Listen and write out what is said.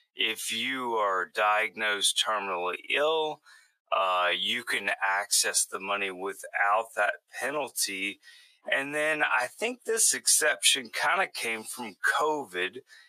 If you are diagnosed terminally ill, uh, you can access the money without that penalty. And then I think this exception kind of came from COVID.